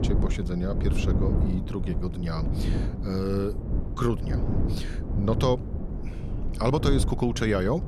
posiedzenia pierwszego i drugiego dnia grudnia. No to albo to jest kukułcze jajo,